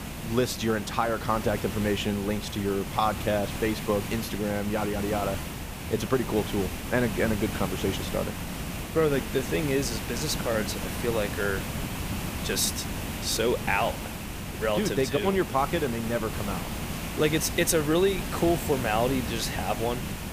lists your entire contact information, links to your podcast, Facebook, Instagram, yada yada yada. It's a pretty cool tool and a, and a good conversation starter. Bro, like the thing is is business cards I feel like are just so out relative Dude, they to they go in your pocket and they never come out. Like it's it's a really cool formality to just have one